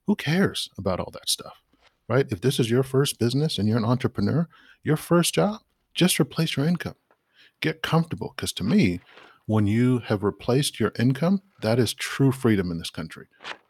who cares about all that stuff, right? If this is your first business and you're an entrepreneur, your first job, just replace your income. Get comfortable. Because to me, when you have replaced your income, that is true freedom in this country.